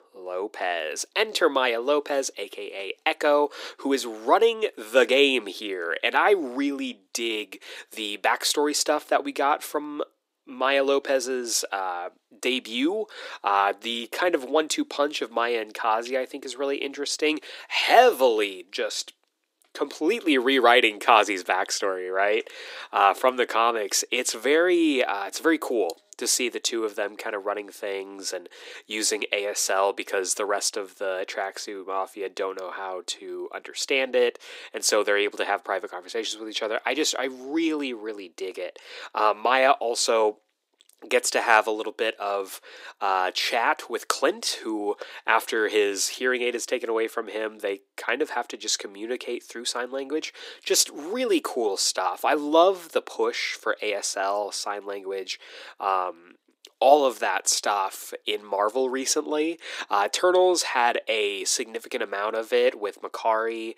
Lopez. Enter Maya Lopez, A.K.A. Echo, who is running the game here. And I really dig the backstory stuff that we got from Maya Lopez's uh, debut. Uh, the kind of one-two punch of Maya and Kazi, I think, is really interesting. Heavily just. Completely rewriting Kazi's backstory, right? Uh, from the comics, it's very, uh, it's very cool to see the two of them kind of running things and using ASL because the rest of the tracksuit mafia don't know how to understand it, and so they're able to have private conversations with each other. I just, I really, really dig it. Uh, Maya also. Gets to have a little bit of uh, chat with Clint, who, after his hearing aid is taken away from him, they kind of have to just communicate through sign language. Just really cool stuff. I love the push for ASL, sign language, um, all of that stuff in Marvel recently. Uh, Turtles had a significant amount of it with Makari, uh,